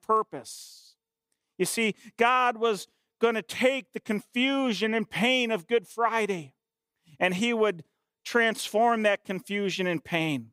purpose. You see, God was going to take the confusion and pain of Good Friday, and He would Transform that confusion and pain,